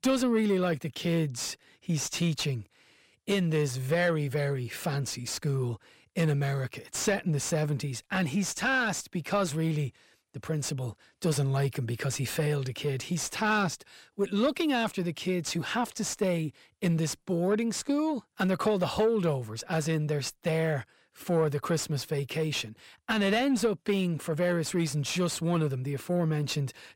doesn't really like the kids he's teaching in this very, very fancy school in America. It's set in the 70s, and he's tasked because, really, the principal doesn't like him because he failed a kid he's tasked with looking after the kids who have to stay in this boarding school and they're called the holdovers as in they're there for the christmas vacation and it ends up being for various reasons just one of them the aforementioned